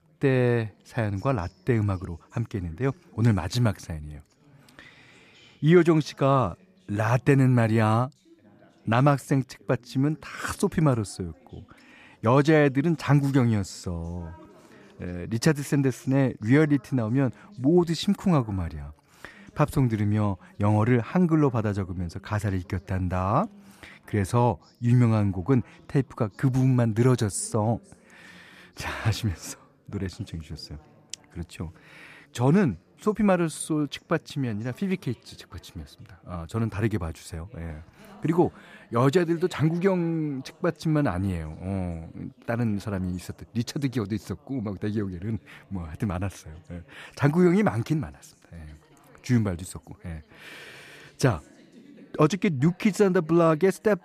사연과 라떼 음악으로 함께 했는데요. 오늘 마지막 사연이에요. 이효정씨가 라떼는 말이야 남학생 책받침은 다 소피마로 써였고 여자애들은 장구경이었어. 리차드 샌데슨의 리얼리티 나오면 모두 심쿵하고 말이야. 팝송 들으며 영어를 한글로 받아 적으면서 가사를 익혔단다. 그래서 유명한 곡은 테이프가 그 부분만 늘어졌어. 자, 하시면서 노래 신청해 주셨어요. 그렇죠. 저는. 소피 마르솔 책받침이 아니라 피비 케이츠 책받침이었습니다. 어, 저는 다르게 봐주세요. 예. 그리고 여자들도 장구경 책받침만 아니에요. 어, 다른 사람이 있었던, 리처드 기어도 있었고, 막 대기업에는 뭐하여 많았어요. 예. 장구경이 많긴 많았습니다. 예. 주윤발도 있었고, 예. 자, 어저께 뉴키즈 앤더 블락의 스텝